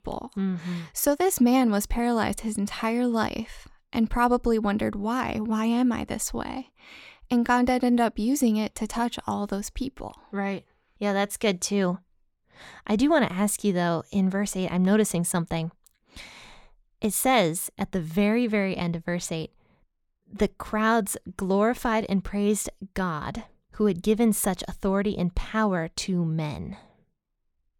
Mm-hmm. So this man was paralyzed his entire life and probably wondered, why? Why am I this way? And God did end up using it to touch all those people. Right. Yeah, that's good, too i do want to ask you though in verse 8 i'm noticing something it says at the very very end of verse 8 the crowds glorified and praised god who had given such authority and power to men